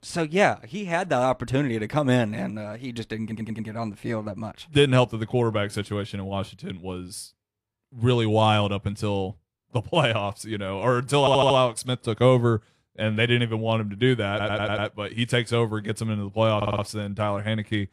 so, yeah, he had the opportunity to come in, and uh, he just didn't get on the field that much. Didn't help that the quarterback situation in Washington was really wild up until the playoffs, you know, or until Alex Smith took over, and they didn't even want him to do that. But he takes over and gets him into the playoffs, and then Tyler Haneke